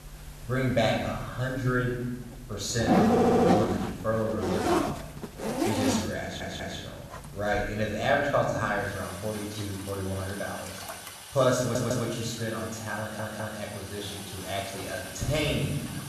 bring back a hundred percent of the ones that you furloughed or laid off is just irrational, right? And if the average cost to hire is around forty two forty one hundred dollars plus what you spend on talent acquisition to actually attain.